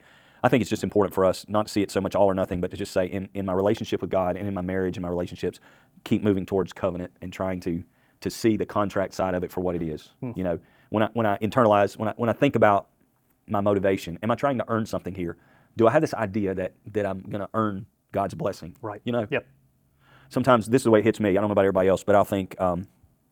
I think it's just important for us not to see it so much all or nothing, but to just say in in my relationship with God and in my marriage and my relationships, keep moving towards covenant and trying to to see the contract side of it for what it is. Mm-hmm. You know, when I when I internalize, when I when I think about my motivation? Am I trying to earn something here? Do I have this idea that that I'm going to earn God's blessing? Right. You know? Yep. Sometimes this is the way it hits me. I don't know about everybody else, but I'll think, um,